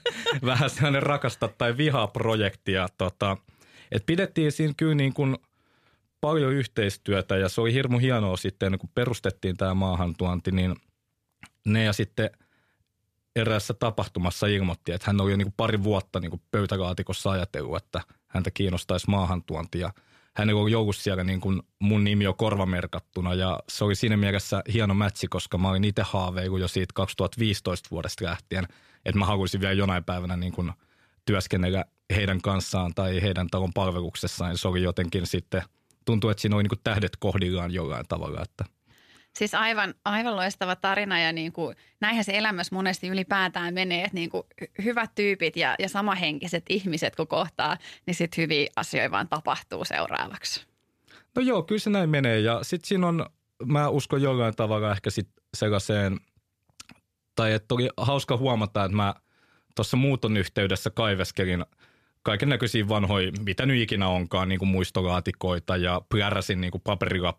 vähän sellainen rakasta tai vihaa projektia. Tota. et pidettiin siinä kyllä niin kuin paljon yhteistyötä ja se oli hirmu hienoa sitten, kun perustettiin tämä maahantuonti, niin ne ja sitten... Eräässä tapahtumassa ilmoitti, että hän oli jo niin pari vuotta niin pöytälaatikossa ajatellut, että häntä kiinnostaisi maahantuonti ja hänellä oli ollut siellä niin kuin mun nimi jo korvamerkattuna ja se oli siinä mielessä hieno mätsi, koska mä olin itse haaveillut jo siitä 2015 vuodesta lähtien, että mä haluaisin vielä jonain päivänä niin kuin työskennellä heidän kanssaan tai heidän talon palveluksessaan ja se oli jotenkin sitten, tuntuu, että siinä oli niin kuin tähdet kohdillaan jollain tavalla, että... Siis aivan, aivan loistava tarina ja niin näinhän se elämässä monesti ylipäätään menee, että niin hyvät tyypit ja, ja, samahenkiset ihmiset, kun kohtaa, niin sitten hyviä asioita vaan tapahtuu seuraavaksi. No joo, kyllä se näin menee ja sitten siinä on, mä uskon jollain tavalla ehkä sitten sellaiseen, tai että oli hauska huomata, että mä tuossa muuton yhteydessä kaiveskelin kaiken vanhoja, mitä nyt ikinä onkaan, niin kuin muistolaatikoita ja pyöräsin niin kuin